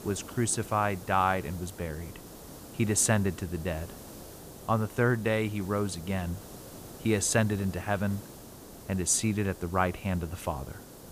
was crucified, died, and was buried. He descended to the dead. On the third day he rose again. He ascended into heaven and is seated at the right hand of the Father.